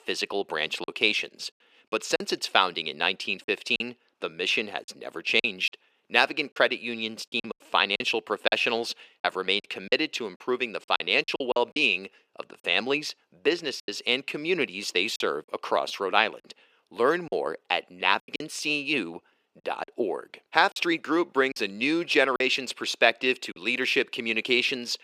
physical branch locations. But since its founding in 1915, the mission has never changed. Navigant Credit Union's team of financial professionals have remained committed to improving the financial well being of the families, businesses, and communities they serve across Rhode Island. Learn more at NavigantCU.org. Half Street Group brings a new generation's perspective to leadership communications,